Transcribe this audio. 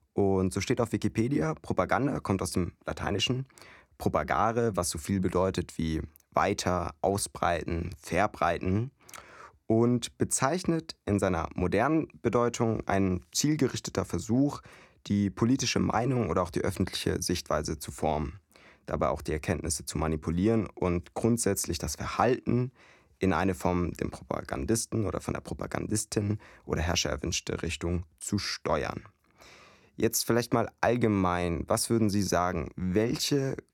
Und so steht auf Wikipedia, Propaganda kommt aus dem Lateinischen, Propagare, was so viel bedeutet wie weiter, ausbreiten, verbreiten und bezeichnet in seiner modernen Bedeutung ein zielgerichteter Versuch, die politische Meinung oder auch die öffentliche Sichtweise zu formen, dabei auch die Erkenntnisse zu manipulieren und grundsätzlich das Verhalten in eine Form dem Propagandisten oder von der Propagandistin oder Herrscher erwünschte Richtung zu steuern. Jetzt vielleicht mal allgemein, was würden Sie sagen, welche